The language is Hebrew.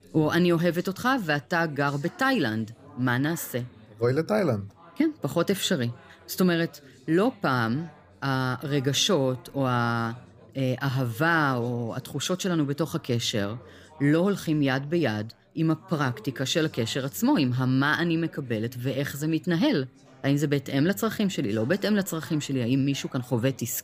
או אני אוהבת אותך ואתה גר בתאילנד, מה נעשה? תבואי לתאילנד. כן, פחות אפשרי. זאת אומרת, לא פעם הרגשות או האהבה או התחושות שלנו בתוך הקשר לא הולכים יד ביד עם הפרקטיקה של הקשר עצמו, עם המה אני מקבלת ואיך זה מתנהל. האם זה בהתאם לצרכים שלי, לא בהתאם לצרכים שלי, האם מישהו כאן חווה